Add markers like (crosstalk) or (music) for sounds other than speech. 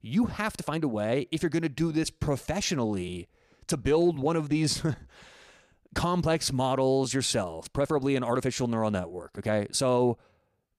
you have to find a way if you're going to do this professionally to build one of these (laughs) complex models yourself preferably an artificial neural network okay so